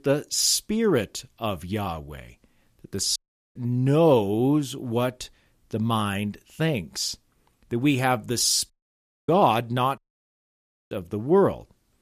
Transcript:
the spirit of Yahweh. That the spirit knows what the mind thinks. That we have the spirit God, not of the world.